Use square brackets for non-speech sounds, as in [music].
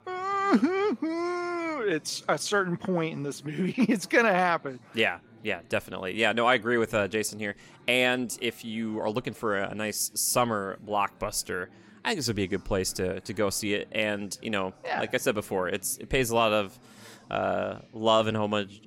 it's a certain point in this movie. [laughs] it's going to happen. Yeah, yeah, definitely. Yeah, no, I agree with uh, Jason here. And if you are looking for a nice summer blockbuster, I think this would be a good place to, to go see it, and you know, yeah. like I said before, it's it pays a lot of uh, love and